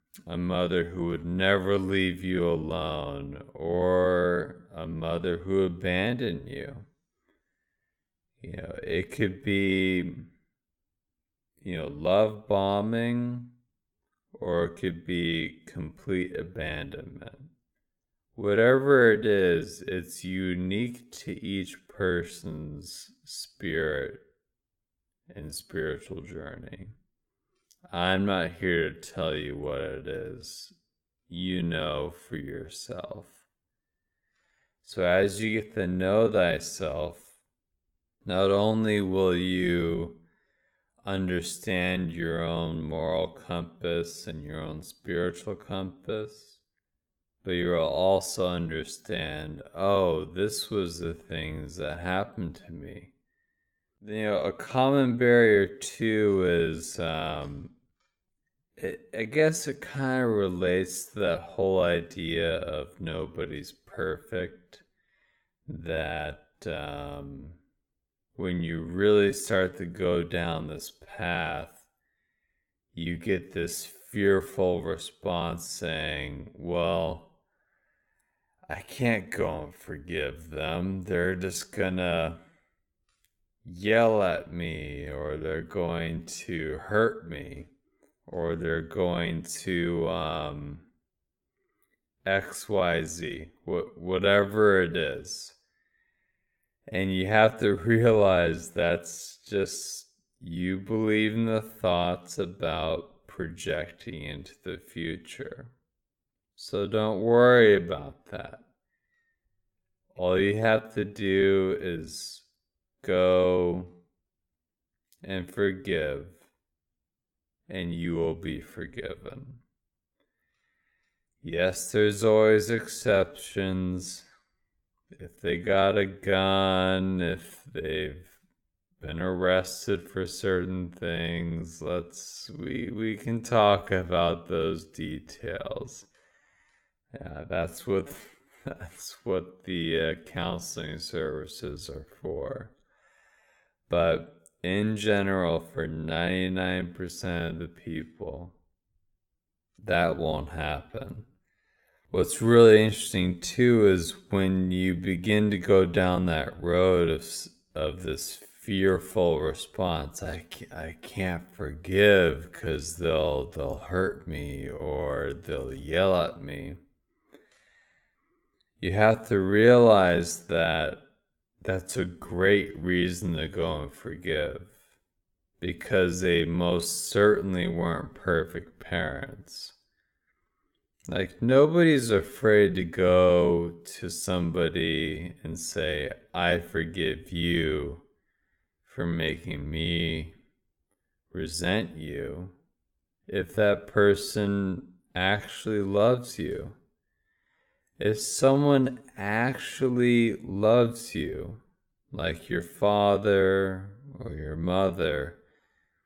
a mother who would never leave you alone, or a mother who abandoned you—you know—it could be, you know, love bombing, or it could be complete abandonment. Whatever it is, it's unique to each person's spirit and spiritual journey. I'm not here to tell you what it is. You know for yourself. So as you get to know thyself, not only will you understand your own moral compass and your own spiritual compass, but you will also understand, oh, this was the things that happened to me. you know a common barrier too is um, I guess it kind of relates to that whole idea of nobody's perfect that um, when you really start to go down this path, you get this fearful response saying, "Well, I can't go and forgive them. they're just gonna yell at me or they're going to hurt me or they're going to um X Y Z wh- whatever it is, and you have to realize that's just you believe in the thoughts about projecting into the future. So don't worry about that. All you have to do is go and forgive, and you will be forgiven. Yes, there's always exceptions. If they got a gun, if they've been arrested for certain things, let's we, we can talk about those details. Yeah, that's what that's what the uh, counseling services are for. But in general, for ninety nine percent of the people. That won't happen. What's really interesting too is when you begin to go down that road of, of this fearful response, I, c- I can't forgive because they'll, they'll hurt me or they'll yell at me, you have to realize that that's a great reason to go and forgive because they most certainly weren't perfect parents. Like nobody's afraid to go to somebody and say, I forgive you for making me resent you if that person actually loves you. If someone actually loves you, like your father or your mother,